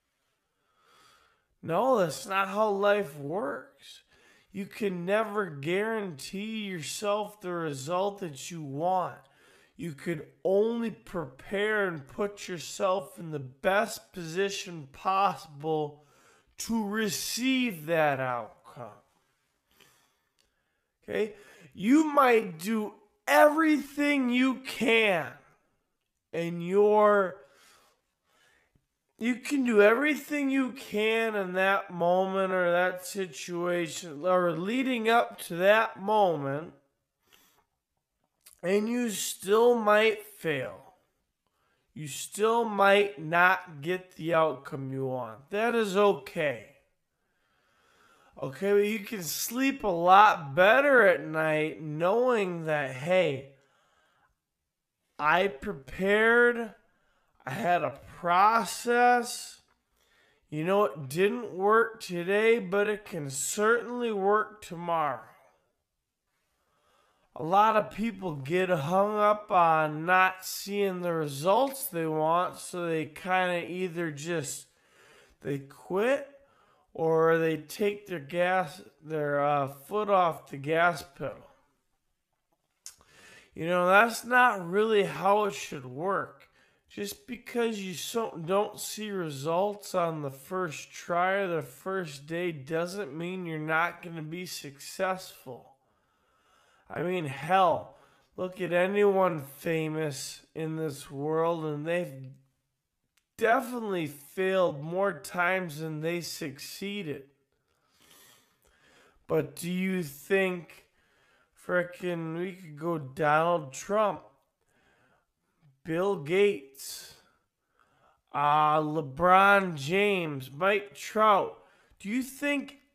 no that's not how life works you can never guarantee yourself the result that you want you can only prepare and put yourself in the best position possible to receive that outcome okay you might do everything you can and you can do everything you can in that moment or that situation or leading up to that moment and you still might fail you still might not get the outcome you want that is okay okay well, you can sleep a lot better at night knowing that hey i prepared I had a process. You know, it didn't work today, but it can certainly work tomorrow. A lot of people get hung up on not seeing the results they want, so they kind of either just they quit or they take their gas their uh, foot off the gas pedal. You know, that's not really how it should work. Just because you so don't see results on the first try or the first day doesn't mean you're not going to be successful. I mean, hell, look at anyone famous in this world and they've definitely failed more times than they succeeded. But do you think frickin' we could go donald trump bill gates uh, lebron james mike trout do you think